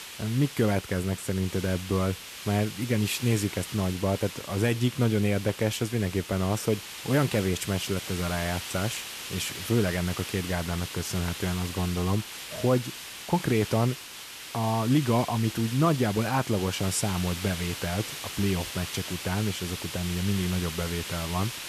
mi következnek szerinted ebből? Mert igenis nézzük ezt nagyba. Tehát az egyik nagyon érdekes az mindenképpen az, hogy olyan kevés meccs lett ez a rájátszás, és főleg ennek a két gárdának köszönhetően azt gondolom, hogy konkrétan. A liga, amit úgy nagyjából átlagosan számolt bevételt a playoff meccsek után, és ezek után ugye mindig nagyobb bevétel van,